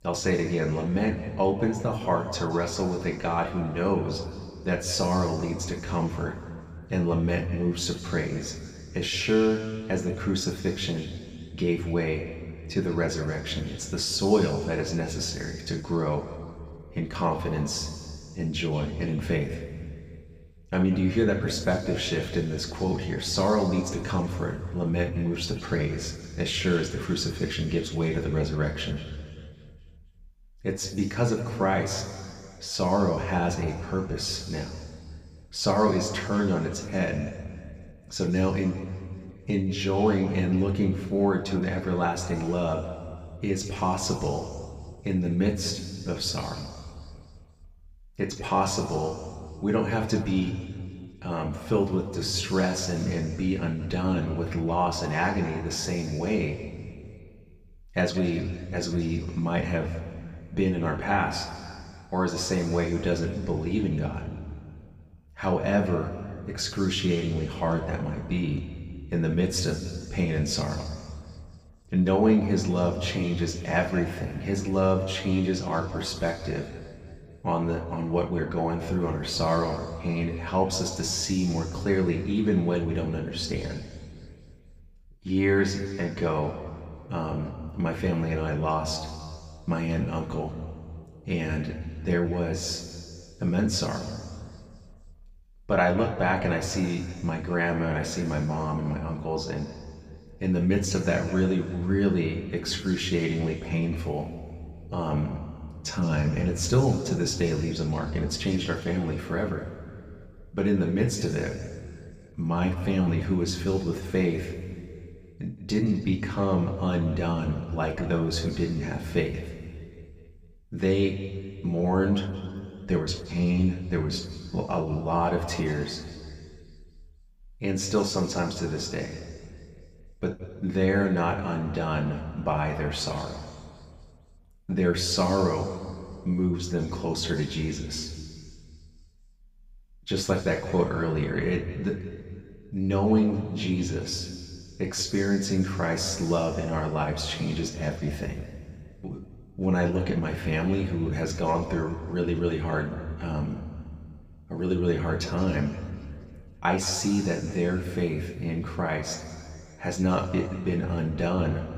i'll say it again lament opens the heart to wrestle with a god who knows that sorrow leads to comfort and lament moves to praise as sure as the crucifixion gave way to the resurrection it's the soil that is necessary to grow in confidence in joy and in faith I mean do you hear that perspective shift in this quote here sorrow leads to comfort lament moves to praise as sure as the crucifixion gives way to the resurrection it's because of christ sorrow has a purpose now sorrow is turned on its head so now in enjoying and looking forward to an everlasting love is possible in the midst of sorrow it's possible we don't have to be um, filled with distress and, and be undone with loss and agony the same way as we as we might have been in our past or as the same way who doesn't believe in god however excruciatingly hard that might be in the midst of pain and sorrow and knowing his love changes everything his love changes our perspective on the on what we're going through on our sorrow and our pain it helps us to see more clearly even when we don't understand years ago um, my family and I lost my aunt and uncle and there was immense sorrow but i look back and i see my grandma and i see my mom and my uncles and in the midst of that really really excruciatingly painful um Time and it still to this day leaves a mark and it's changed our family forever. But in the midst of it, my family, who was filled with faith, didn't become undone like those who didn't have faith. They mourned, there was pain, there was a lot of tears, and still sometimes to this day, but they're not undone by their sorrow their sorrow moves them closer to jesus just like that quote earlier it, the, knowing jesus experiencing christ's love in our lives changes everything when i look at my family who has gone through really really hard um, a really really hard time i see that their faith in christ has not be, been undone